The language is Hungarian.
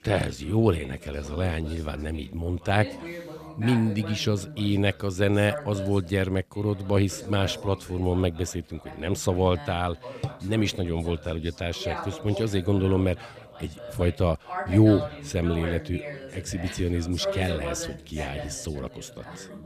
te ez jól énekel ez a leány, nyilván nem így mondták. Mindig is az ének, a zene az volt gyermekkorodban, hisz más platformon megbeszéltünk, hogy nem szavaltál, nem is nagyon voltál, hogy a társaság központja. Azért gondolom, mert Egyfajta jó szemléletű exhibicionizmus kell lesz, hogy kiállj, szórakoztatsz.